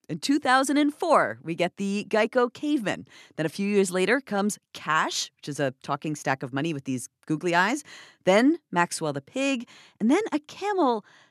in 2004, we get the Geico caveman. Then a few years later comes Cash, which is a talking stack of money with these googly eyes. Then Maxwell the pig, and then a camel